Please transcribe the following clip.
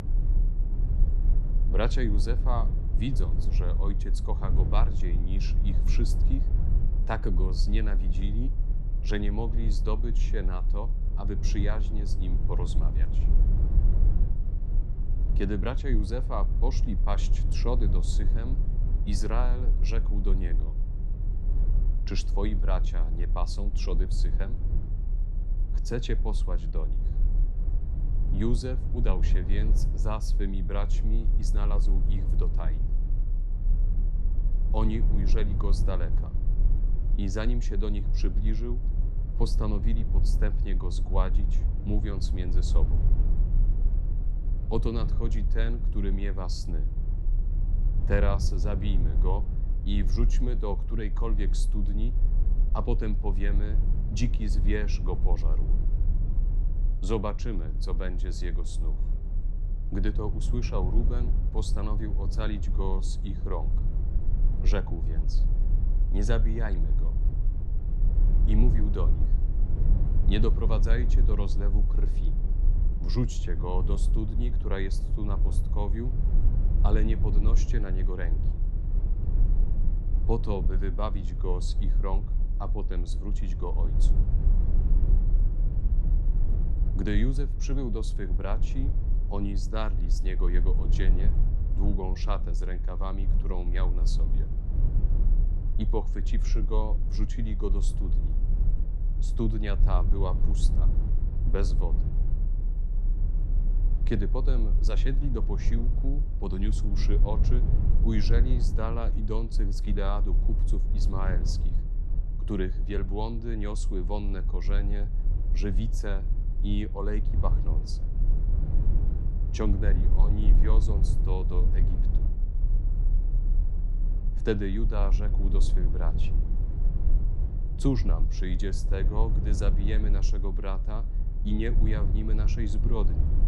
Bracia Józefa, widząc, że ojciec kocha go bardziej niż ich wszystkich, tak go znienawidzili, że nie mogli zdobyć się na to, aby przyjaźnie z nim porozmawiać. Kiedy bracia Józefa poszli paść trzody do Sychem, Izrael rzekł do niego: Czyż twoi bracia nie pasą trzody w Sychem? Chcecie posłać do nich. Józef udał się więc za swymi braćmi i znalazł ich w dotajn. Oni ujrzeli go z daleka, i zanim się do nich przybliżył, postanowili podstępnie go zgładzić, mówiąc między sobą: Oto nadchodzi ten, który miewa sny. Teraz zabijmy go i wrzućmy do którejkolwiek studni, a potem powiemy: Dziki zwierz go pożarł. Zobaczymy, co będzie z jego snów. Gdy to usłyszał Ruben, postanowił ocalić go z ich rąk. Rzekł więc: Nie zabijajmy go. I mówił do nich: Nie doprowadzajcie do rozlewu krwi. Wrzućcie go do studni, która jest tu na Postkowiu, ale nie podnoście na niego ręki. Po to, by wybawić go z ich rąk, a potem zwrócić go ojcu. Gdy Józef przybył do swych braci, oni zdarli z niego jego odzienie, długą szatę z rękawami, którą miał na sobie. I pochwyciwszy go, wrzucili go do studni. Studnia ta była pusta, bez wody. Kiedy potem zasiedli do posiłku, podniósłszy oczy, ujrzeli z dala idących z Gileadu kupców izmaelskich, których wielbłądy niosły wonne korzenie, żywice, i olejki pachnące. Ciągnęli oni, wioząc to do Egiptu. Wtedy Juda rzekł do swych braci, Cóż nam przyjdzie z tego, gdy zabijemy naszego brata i nie ujawnimy naszej zbrodni?